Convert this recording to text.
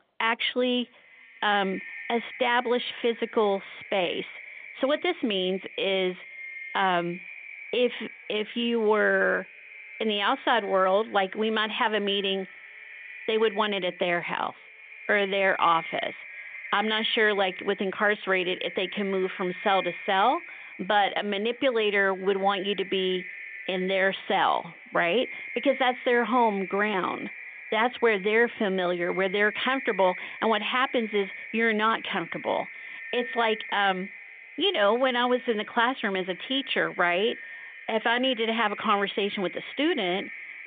actually um, establish physical space. So what this means is, um, if if you were in the outside world, like we might have a meeting, they would want it at their house or their office. I'm not sure, like with incarcerated, if they can move from cell to cell, but a manipulator would want you to be. In their cell, right? Because that's their home ground. That's where they're familiar, where they're comfortable. And what happens is you're not comfortable. It's like, um, you know, when I was in the classroom as a teacher, right? If I needed to have a conversation with a student,